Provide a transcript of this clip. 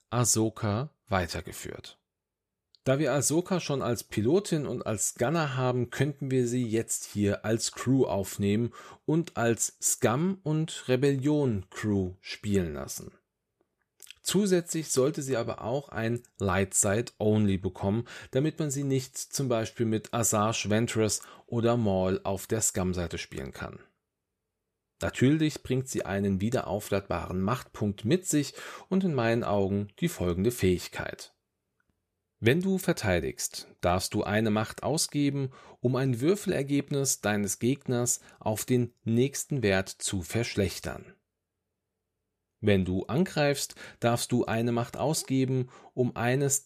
Ahsoka weitergeführt. Da wir Ahsoka schon als Pilotin und als Gunner haben, könnten wir sie jetzt hier als Crew aufnehmen und als Scum- und Rebellion-Crew spielen lassen. Zusätzlich sollte sie aber auch ein Lightside Only bekommen, damit man sie nicht zum Beispiel mit Assage, Ventress oder Maul auf der scam seite spielen kann. Natürlich bringt sie einen wiederaufladbaren Machtpunkt mit sich und in meinen Augen die folgende Fähigkeit. Wenn du verteidigst, darfst du eine Macht ausgeben, um ein Würfelergebnis deines Gegners auf den nächsten Wert zu verschlechtern. Wenn du angreifst, darfst du eine Macht ausgeben, um eines